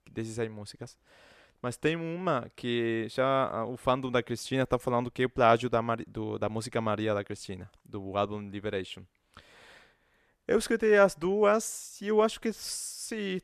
16, 16 músicas. Mas tem uma que já... O fandom da Cristina tá falando que é o plágio da Mari, do, da música Maria da Cristina. Do álbum Liberation. Eu escrevi as duas. E eu acho que sim,